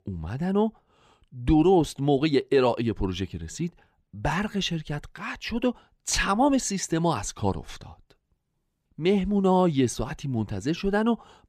اومدن و درست موقع ارائه پروژه که رسید برق شرکت قطع شد و تمام سیستما از کار افتاد مهمون ها یه ساعتی منتظر شدن و